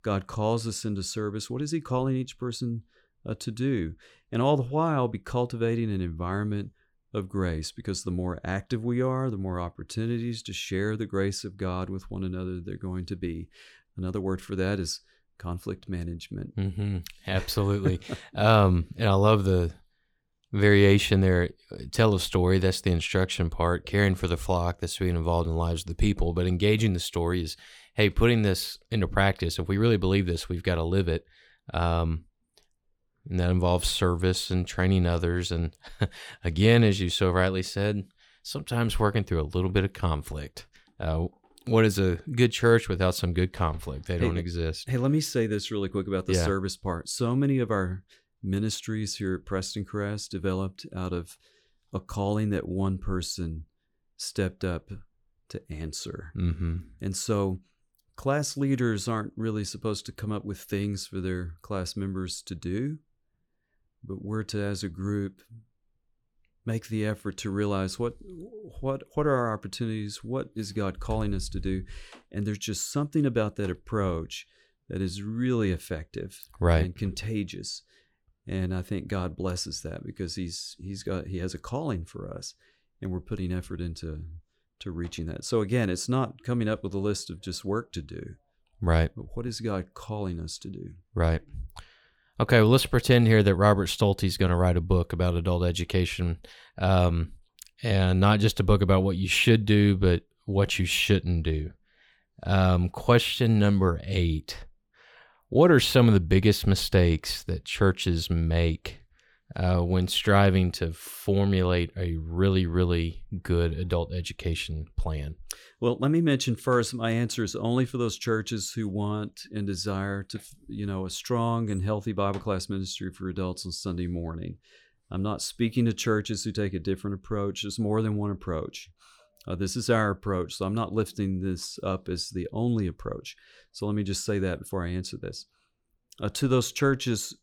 god calls us into service what is he calling each person uh, to do and all the while be cultivating an environment of grace because the more active we are, the more opportunities to share the grace of God with one another they're going to be. Another word for that is conflict management. Mm-hmm. Absolutely. um, and I love the variation there tell a story. That's the instruction part. Caring for the flock, that's being involved in the lives of the people. But engaging the story is hey, putting this into practice. If we really believe this, we've got to live it. Um, and that involves service and training others. And again, as you so rightly said, sometimes working through a little bit of conflict. Uh, what is a good church without some good conflict? They hey, don't exist. Hey, let me say this really quick about the yeah. service part. So many of our ministries here at Preston Crest developed out of a calling that one person stepped up to answer. Mm-hmm. And so class leaders aren't really supposed to come up with things for their class members to do. But we're to as a group make the effort to realize what what what are our opportunities, what is God calling us to do. And there's just something about that approach that is really effective right. and contagious. And I think God blesses that because He's He's got He has a calling for us and we're putting effort into to reaching that. So again, it's not coming up with a list of just work to do. Right. But what is God calling us to do? Right okay well let's pretend here that robert stolte is going to write a book about adult education um, and not just a book about what you should do but what you shouldn't do um, question number eight what are some of the biggest mistakes that churches make uh, when striving to formulate a really really good adult education plan well let me mention first my answer is only for those churches who want and desire to you know a strong and healthy bible class ministry for adults on sunday morning i'm not speaking to churches who take a different approach there's more than one approach uh, this is our approach so i'm not lifting this up as the only approach so let me just say that before i answer this uh, to those churches